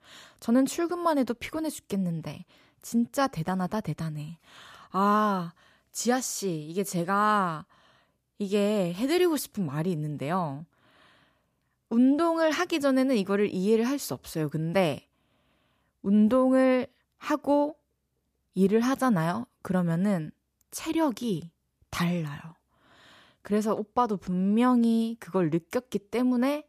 저는 출근만 해도 피곤해 죽겠는데 진짜 대단하다 대단해. 아 지아씨 이게 제가 이게 해드리고 싶은 말이 있는데요 운동을 하기 전에는 이거를 이해를 할수 없어요 근데 운동을 하고 일을 하잖아요 그러면은 체력이 달라요 그래서 오빠도 분명히 그걸 느꼈기 때문에